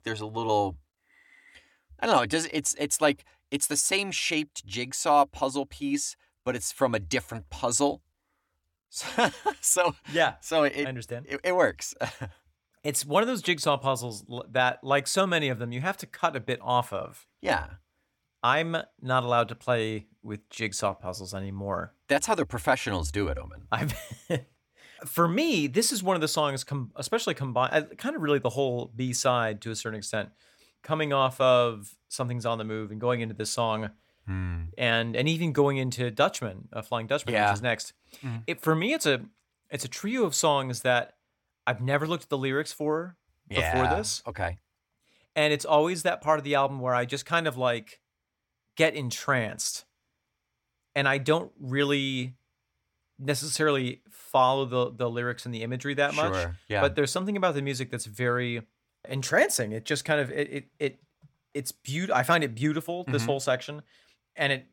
there's a little I don't know. It does, It's it's like it's the same shaped jigsaw puzzle piece, but it's from a different puzzle. So, so yeah. So it, I understand. It, it works. it's one of those jigsaw puzzles that, like so many of them, you have to cut a bit off of. Yeah. I'm not allowed to play with jigsaw puzzles anymore. That's how the professionals do it, Omen. I've For me, this is one of the songs, com- especially combined, kind of really the whole B side to a certain extent coming off of something's on the move and going into this song mm. and and even going into Dutchman a uh, flying dutchman yeah. which is next mm. it, for me it's a it's a trio of songs that i've never looked at the lyrics for yeah. before this okay and it's always that part of the album where i just kind of like get entranced and i don't really necessarily follow the the lyrics and the imagery that sure. much yeah. but there's something about the music that's very Entrancing. It just kind of it it, it it's beautiful. I find it beautiful this mm-hmm. whole section, and it